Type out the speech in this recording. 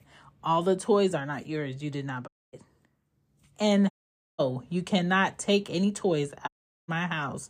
All the toys are not yours. You did not buy it. And you cannot take any toys outside my house